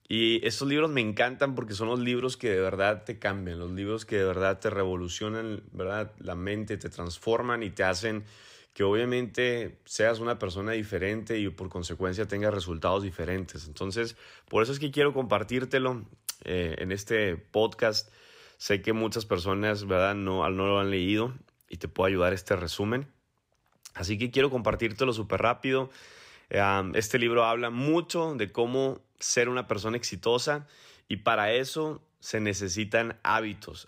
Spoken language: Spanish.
y estos libros me encantan porque son los libros que de verdad te cambian, los libros que de verdad te revolucionan, ¿verdad? La mente te transforman y te hacen que obviamente seas una persona diferente y por consecuencia tengas resultados diferentes. Entonces, por eso es que quiero compartírtelo. Eh, en este podcast sé que muchas personas ¿verdad? No, no lo han leído y te puedo ayudar este resumen. Así que quiero compartírtelo súper rápido. Eh, este libro habla mucho de cómo ser una persona exitosa y para eso se necesitan hábitos.